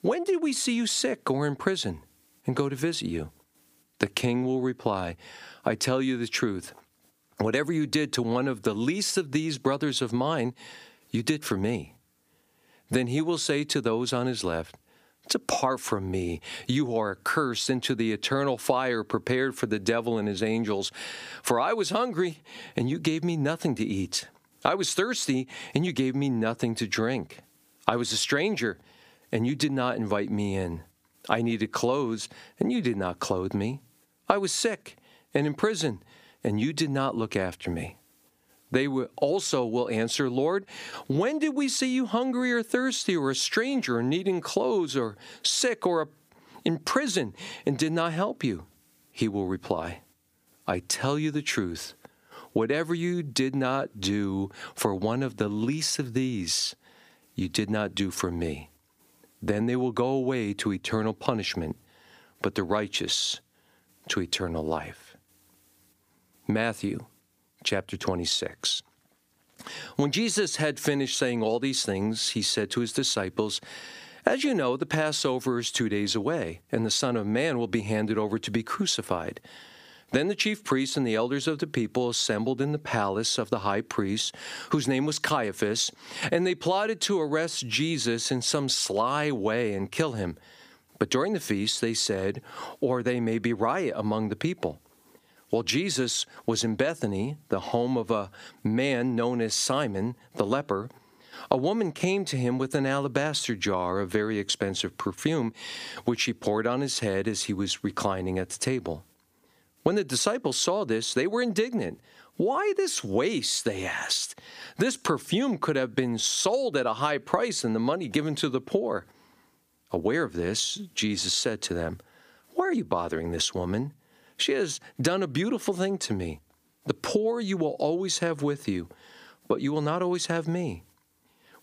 When did we see you sick or in prison and go to visit you? The king will reply, I tell you the truth. Whatever you did to one of the least of these brothers of mine, you did for me. Then he will say to those on his left, Depart from me, you who are accursed, into the eternal fire prepared for the devil and his angels. For I was hungry, and you gave me nothing to eat. I was thirsty, and you gave me nothing to drink. I was a stranger, and you did not invite me in. I needed clothes, and you did not clothe me. I was sick and in prison, and you did not look after me. They also will answer, Lord, when did we see you hungry or thirsty or a stranger or needing clothes or sick or a, in prison and did not help you? He will reply, I tell you the truth. Whatever you did not do for one of the least of these, you did not do for me. Then they will go away to eternal punishment, but the righteous to eternal life. Matthew chapter 26. When Jesus had finished saying all these things, he said to his disciples, As you know, the Passover is 2 days away, and the Son of man will be handed over to be crucified. Then the chief priests and the elders of the people assembled in the palace of the high priest, whose name was Caiaphas, and they plotted to arrest Jesus in some sly way and kill him. But during the feast they said, or they may be riot among the people. While well, Jesus was in Bethany, the home of a Man known as Simon, the leper, a woman came to him with an alabaster jar of very expensive perfume, which she poured on his head as he was reclining at the table. When the disciples saw this, they were indignant. Why this waste? they asked. This perfume could have been sold at a high price and the money given to the poor. Aware of this, Jesus said to them, Why are you bothering this woman? She has done a beautiful thing to me. The poor you will always have with you, but you will not always have me.